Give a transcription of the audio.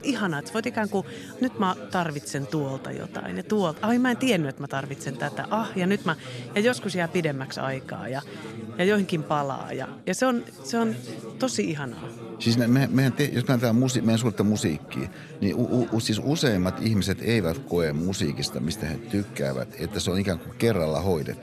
ihanaa, että voit ikään kuin, nyt mä tarvitsen tuolta jotain ja tuolta, ai mä en tiennyt, että mä tarvitsen tätä, ah ja nyt mä, ja joskus jää pidemmäksi aikaa ja, ja joihinkin palaa ja, ja se, on, se on tosi ihanaa. Siis me, mehän te, jos mä me meidän suurta musiikkia, niin u, u, siis useimmat ihmiset eivät koe musiikista, mistä he tykkäävät, että se on ikään kuin kerralla